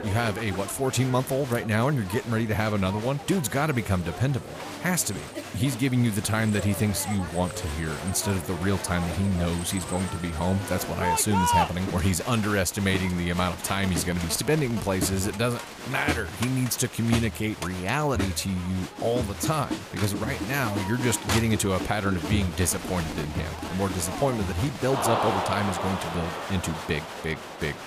You have a, what, 14 month old right now, and you're getting ready to have another one? Dude's got to become dependable. Has to be. He's giving you the time that he thinks you want to hear instead of the real time that he knows he's going to be home. That's what I assume is happening. Or he's underestimating the amount of time he's going to be spending places. It doesn't. Matter. He needs to communicate reality to you all the time because right now you're just getting into a pattern of being disappointed in him. The more disappointment that he builds up over time is going to build into big. Big, big